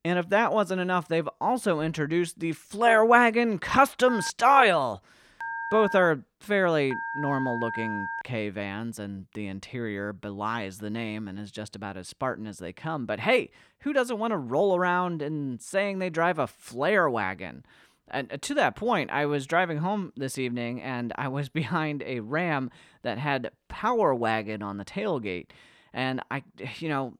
And if that wasn't enough, they've also introduced the Flare Wagon Custom Style both are fairly normal looking K vans and the interior belies the name and is just about as spartan as they come but hey who doesn't want to roll around and saying they drive a flare wagon and to that point i was driving home this evening and i was behind a ram that had power wagon on the tailgate and i you know uh,